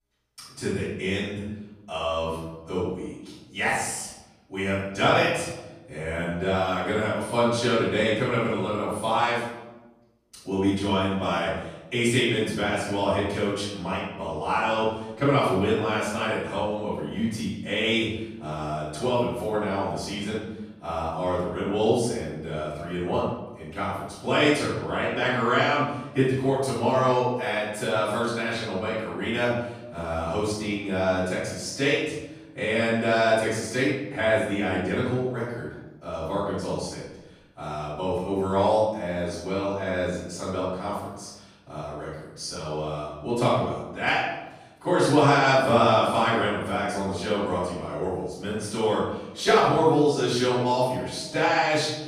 to the end of the week. Yes, we have done it. And uh, gonna have a fun show today. Coming up at eleven o five, we'll be joined by A State Men's Basketball Head Coach Mike Balato. Coming off a win last night at home over UTA, uh, twelve and four now on the season uh, are the Red Wolves, and uh, three and one in conference play. Turn right back around, hit the court tomorrow at uh, First National Bank Arena, uh, hosting uh, Texas State. And uh, Texas State has the identical record of Arkansas State, uh, both overall as well as Sunbelt Conference uh, records. So uh, we'll talk about that. Of course, we'll have uh, five random facts on the show brought to you by Orville's Men's Store. Shop Orville's a show off your stash.